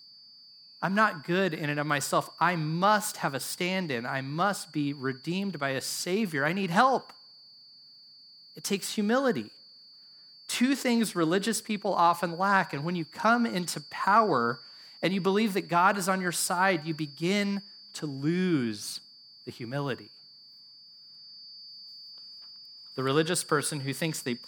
I'm not good in and of myself. I must have a stand in. I must be redeemed by a Savior. I need help. It takes humility. Two things religious people often lack. And when you come into power, and you believe that God is on your side, you begin to lose the humility. The religious person who thinks they